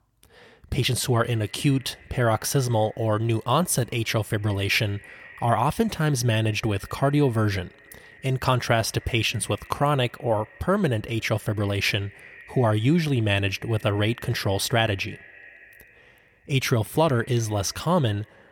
Patients who are in acute, paroxysmal, or new onset atrial fibrillation are oftentimes managed with cardioversion, in contrast to patients with chronic or permanent atrial fibrillation who are usually managed with a rate control strategy. Atrial flutter is less common,